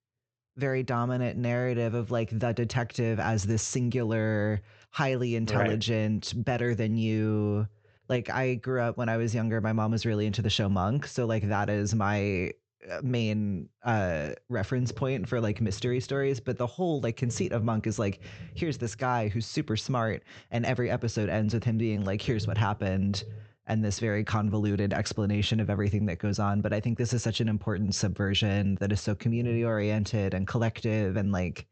very dominant narrative of like the detective as this singular, highly intelligent, right. better than you like I grew up when I was younger my mom was really into the show Monk so like that is my main uh reference point for like mystery stories but the whole like conceit of Monk is like here's this guy who's super smart and every episode ends with him being like here's what happened and this very convoluted explanation of everything that goes on but I think this is such an important subversion that is so community oriented and collective and like